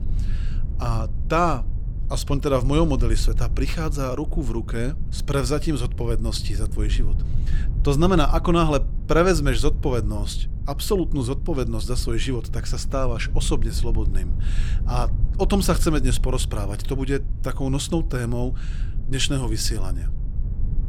A tá aspoň teda v mojom modeli sveta, prichádza ruku v ruke s prevzatím zodpovednosti za tvoj život. To znamená, ako náhle prevezmeš zodpovednosť, absolútnu zodpovednosť za svoj život, tak sa stávaš osobne slobodným. A o tom sa chceme dnes porozprávať. To bude takou nosnou témou dnešného vysielania.